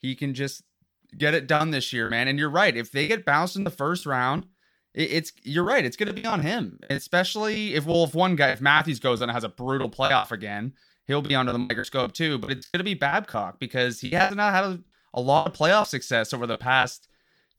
he can just get it done this year, man. And you're right. If they get bounced in the first round, it's you're right. It's going to be on him. Especially if Wolf, well, if one guy, if Matthews goes on and has a brutal playoff again, he'll be under the microscope too, but it's going to be Babcock because he hasn't had a, a lot of playoff success over the past